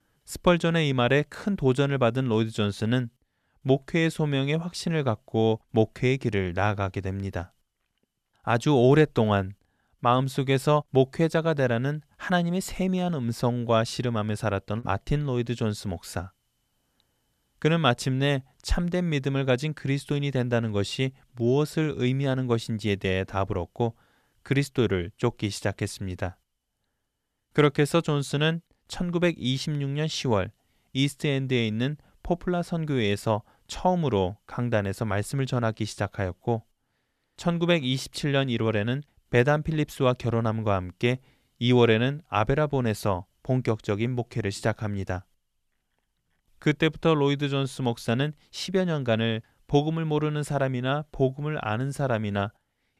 스펄전의 이 말에 큰 도전을 받은 로이드 존스는 목회의 소명에 확신을 갖고 목회의 길을 나아가게 됩니다. 아주 오랫동안 마음속에서 목회자가 되라는 하나님의 세미한 음성과 시름함을 살았던 마틴 로이드 존스 목사. 그는 마침내 참된 믿음을 가진 그리스도인이 된다는 것이 무엇을 의미하는 것인지에 대해 답을 얻고 그리스도를 쫓기 시작했습니다. 그렇게 해서 존스는 1926년 10월 이스트엔드에 있는 포플라 선교회에서 처음으로 강단에서 말씀을 전하기 시작하였고, 1927년 1월에는 배단 필립스와 결혼함과 함께 2월에는 아베라본에서 본격적인 목회를 시작합니다. 그때부터 로이드 존스 목사는 10여 년간을 복음을 모르는 사람이나 복음을 아는 사람이나